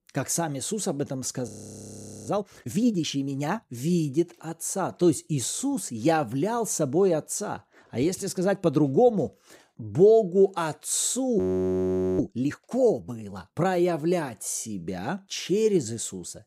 Как сам Иисус об этом сказал, «Видящий меня видит Отца». То есть Иисус являл собой Отца. А если сказать по-другому, Богу Отцу легко было проявлять себя через Иисуса